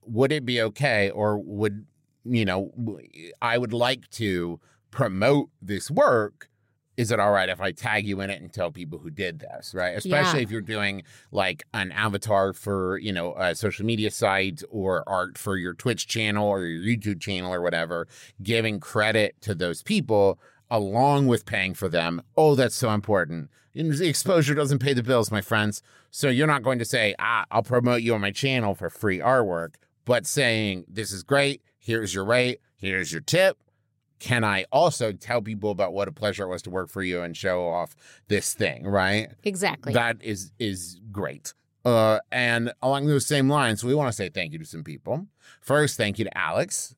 would it be okay? Or would, you know, I would like to promote this work is it all right if i tag you in it and tell people who did this right especially yeah. if you're doing like an avatar for you know a social media site or art for your twitch channel or your youtube channel or whatever giving credit to those people along with paying for them oh that's so important the exposure doesn't pay the bills my friends so you're not going to say ah, i'll promote you on my channel for free artwork but saying this is great here's your rate here's your tip can i also tell people about what a pleasure it was to work for you and show off this thing right exactly that is is great uh and along those same lines we want to say thank you to some people first thank you to alex